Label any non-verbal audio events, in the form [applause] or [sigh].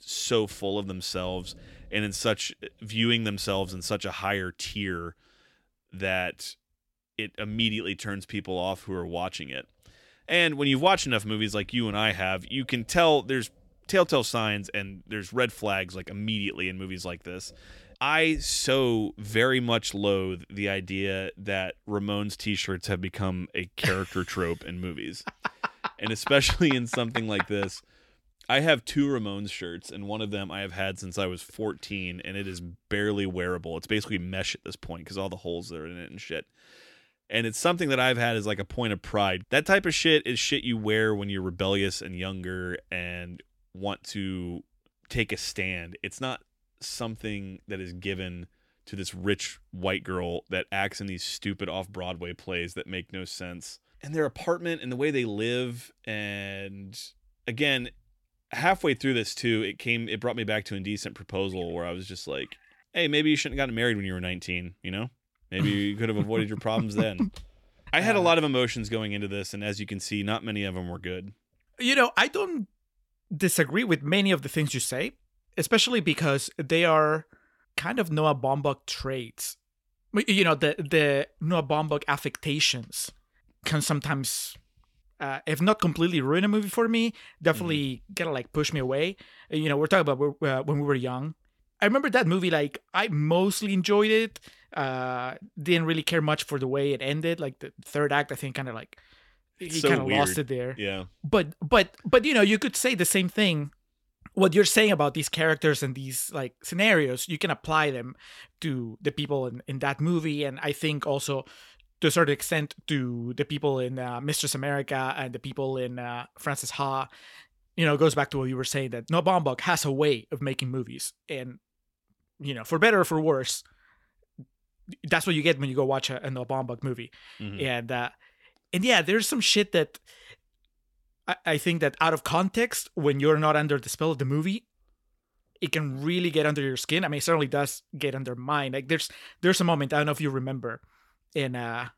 so full of themselves and in such viewing themselves in such a higher tier that it immediately turns people off who are watching it and when you've watched enough movies like you and i have you can tell there's Telltale signs and there's red flags like immediately in movies like this. I so very much loathe the idea that Ramon's t-shirts have become a character [laughs] trope in movies, and especially [laughs] in something like this. I have two Ramon's shirts, and one of them I have had since I was fourteen, and it is barely wearable. It's basically mesh at this point because all the holes are in it and shit. And it's something that I've had is like a point of pride. That type of shit is shit you wear when you're rebellious and younger and want to take a stand. It's not something that is given to this rich white girl that acts in these stupid off-Broadway plays that make no sense. And their apartment and the way they live and again, halfway through this too, it came it brought me back to an indecent proposal where I was just like, "Hey, maybe you shouldn't have gotten married when you were 19, you know? Maybe you [laughs] could have avoided your problems then." [laughs] yeah. I had a lot of emotions going into this and as you can see, not many of them were good. You know, I don't disagree with many of the things you say especially because they are kind of noah bombock traits you know the the noah bombock affectations can sometimes uh if not completely ruin a movie for me definitely kind mm. of like push me away you know we're talking about uh, when we were young i remember that movie like i mostly enjoyed it uh didn't really care much for the way it ended like the third act i think kind of like it's he so kind of lost it there. Yeah. But but but you know, you could say the same thing. What you're saying about these characters and these like scenarios, you can apply them to the people in, in that movie. And I think also to a certain extent to the people in uh, Mistress America and the people in uh Francis Ha, you know, it goes back to what you were saying that no Bonbok has a way of making movies. And, you know, for better or for worse, that's what you get when you go watch a, a no Bombok movie. Mm-hmm. And uh and yeah, there's some shit that I-, I think that out of context, when you're not under the spell of the movie, it can really get under your skin. I mean it certainly does get under mine. Like there's there's a moment, I don't know if you remember, in uh